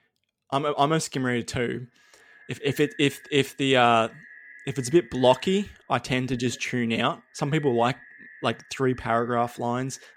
i'm a, I'm a skimmer reader too if, if it if if the uh, if it's a bit blocky i tend to just tune out some people like like three paragraph lines.